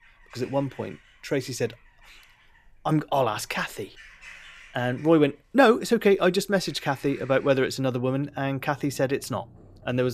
Because at one point, Tracy said, I'll ask Kathy. And Roy went, No, it's okay. I just messaged Kathy about whether it's another woman. And Kathy said, It's not. And there